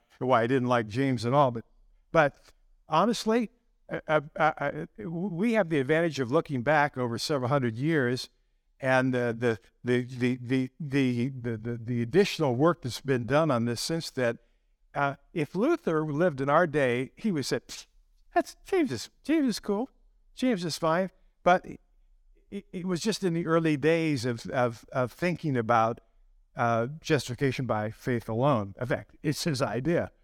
and why he didn't like James and all. but, but honestly, I, I, I, I, we have the advantage of looking back over several hundred years, and uh, the, the, the, the, the, the, the, the additional work that's been done on this since that uh, if Luther lived in our day, he would say, James is, James is cool. James is five. But it was just in the early days of, of, of thinking about uh, justification by faith alone. In fact, it's his idea.